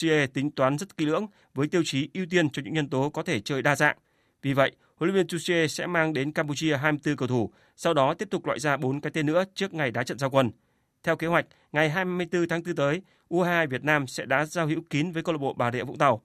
tính toán rất kỹ lưỡng với tiêu chí ưu tiên cho những nhân tố có thể chơi đa dạng. Vì vậy, huấn luyện viên Trucier sẽ mang đến Campuchia 24 cầu thủ, sau đó tiếp tục loại ra 4 cái tên nữa trước ngày đá trận giao quân. Theo kế hoạch, ngày 24 tháng 4 tới, U2 Việt Nam sẽ đá giao hữu kín với câu lạc bộ Bà Rịa Vũng Tàu